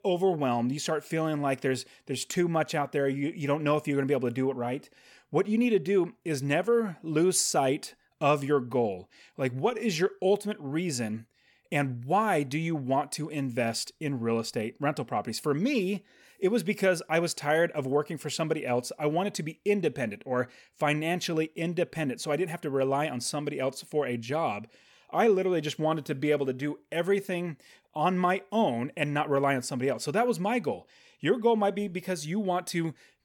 overwhelmed you start feeling like there's there's too much out there you, you don't know if you're going to be able to do it right. What you need to do is never lose sight of your goal. Like, what is your ultimate reason and why do you want to invest in real estate rental properties? For me, it was because I was tired of working for somebody else. I wanted to be independent or financially independent, so I didn't have to rely on somebody else for a job i literally just wanted to be able to do everything on my own and not rely on somebody else so that was my goal your goal might be because you want to